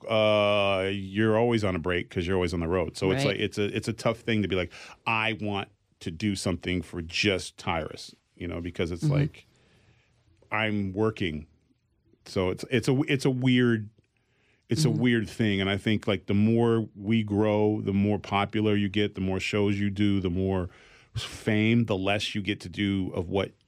uh, you're always on a break because you're always on the road. So right. it's like it's a it's a tough thing to be like, I want to do something for just Tyrus, you know, because it's mm-hmm. like I'm working. So it's it's a it's a weird it's mm-hmm. a weird thing, and I think like the more we grow, the more popular you get, the more shows you do, the more fame, the less you get to do of what